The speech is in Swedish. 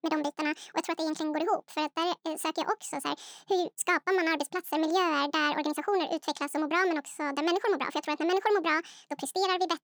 med de bitarna. Och jag tror att det egentligen går ihop för att där eh, söker jag också så här, Hur skapar man arbetsplatser, miljöer där organisationer utvecklas och mår bra, men också där människor mår bra? För jag tror att när människor mår bra, då presterar vi